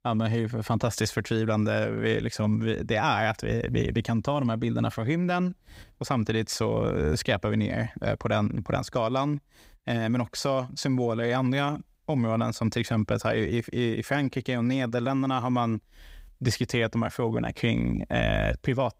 alla, hur fantastiskt förtvivlande vi, liksom, vi, det är att vi, vi, vi kan ta de här bilderna från hymden och samtidigt så skräpar vi ner på den, på den skalan. Men också symboler i andra områden som till exempel här, i, i, i Frankrike och Nederländerna har man diskuterat de här frågorna kring eh, privat